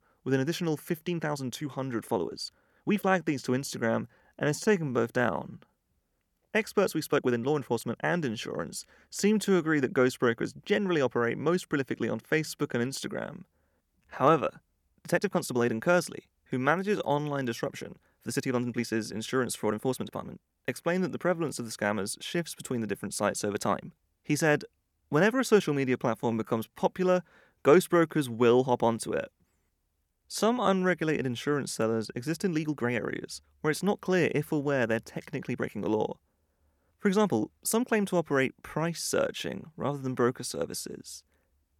with an additional 15,200 followers. we flagged these to instagram and it's taken both down. experts we spoke with in law enforcement and insurance seem to agree that ghost brokers generally operate most prolifically on facebook and instagram. however, detective constable aidan kersley, who manages online disruption for the city of london police's insurance fraud enforcement department, explained that the prevalence of the scammers shifts between the different sites over time. He said, whenever a social media platform becomes popular, ghost brokers will hop onto it. Some unregulated insurance sellers exist in legal grey areas, where it's not clear if or where they're technically breaking the law. For example, some claim to operate price searching rather than broker services.